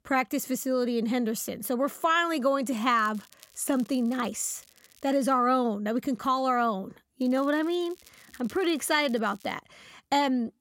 practice facility in Henderson. So we're finally going to have something nice that is our own, that we can call our own. You know what I mean? I'm pretty excited about that and